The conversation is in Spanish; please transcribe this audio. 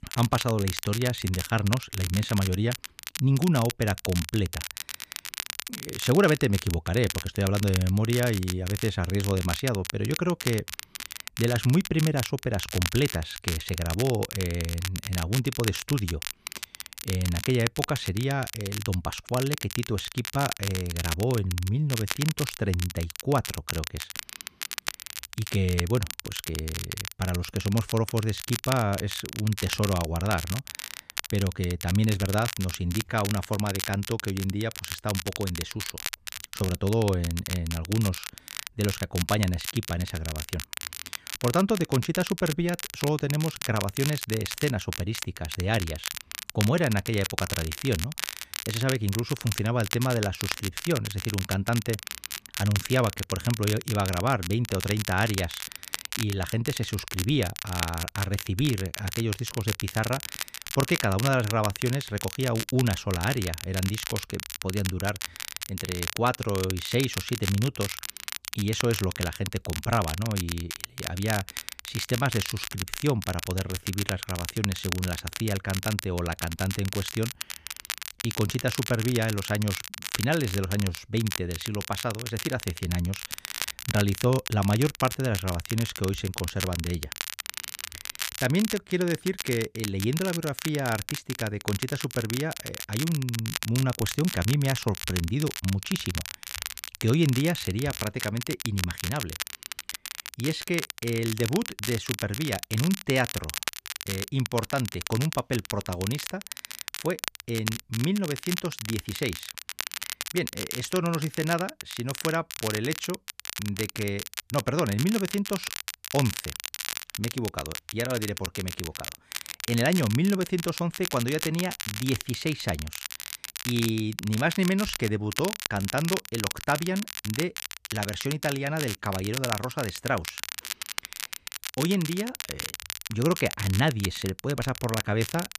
han pasado la historia sin dejarnos, la inmensa mayoría, ninguna ópera completa. Seguramente me equivocaré porque estoy hablando de memoria y a veces arriesgo demasiado, pero yo creo que de las muy primeras óperas completas que se grabó en, en algún tipo de estudio en aquella época sería el Don Pasquale, que Tito Esquipa eh, grabó en 1934, creo que es. Y que, bueno, pues que para los que somos forofos de Esquipa es un tesoro a guardar, ¿no? pero que también es verdad, nos indica una forma de canto que hoy en día pues está un poco en desuso, sobre todo en, en algunos de los que acompañan a Esquipa en esa grabación. Por tanto, de Conchita Superviat solo tenemos grabaciones de escenas operísticas, de arias, como era en aquella época tradición. ¿no? Ya se sabe que incluso funcionaba el tema de la suscripción, es decir, un cantante anunciaba que, por ejemplo, iba a grabar 20 o 30 arias y la gente se suscribía a, a recibir aquellos discos de pizarra, porque cada una de las grabaciones recogía una sola área, eran discos que podían durar entre 4 y 6 o 7 minutos, y eso es lo que la gente compraba, ¿no? y, y había sistemas de suscripción para poder recibir las grabaciones según las hacía el cantante o la cantante en cuestión, y Conchita Supervía en los años finales de los años 20 del siglo pasado, es decir, hace 100 años, realizó la mayor parte de las grabaciones que hoy se conservan de ella. También te quiero decir que leyendo la biografía artística de Conchita Supervía eh, hay un, una cuestión que a mí me ha sorprendido muchísimo, que hoy en día sería prácticamente inimaginable. Y es que el debut de Supervía en un teatro eh, importante con un papel protagonista fue en 1916. Bien, esto no nos dice nada si no fuera por el hecho de que... No, perdón, en 1911. Me he equivocado, y ahora le diré por qué me he equivocado. En el año 1911, cuando ya tenía 16 años, y ni más ni menos que debutó cantando el Octavian de la versión italiana del Caballero de la Rosa de Strauss. Hoy en día, eh, yo creo que a nadie se le puede pasar por la cabeza